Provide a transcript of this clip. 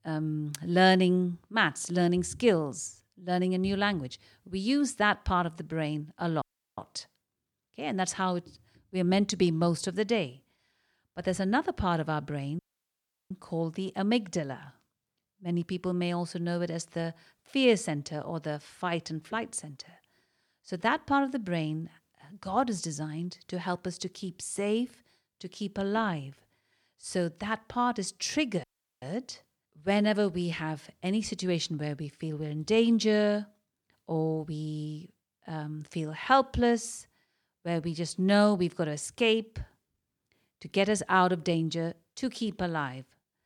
learning maths learning skills learning a new language we use that part of the brain a lot okay and that's how it we are meant to be most of the day. but there's another part of our brain called the amygdala. many people may also know it as the fear center or the fight and flight center. so that part of the brain, god has designed to help us to keep safe, to keep alive. so that part is triggered whenever we have any situation where we feel we're in danger or we um, feel helpless where we just know we've got to escape. To get us out of danger, to keep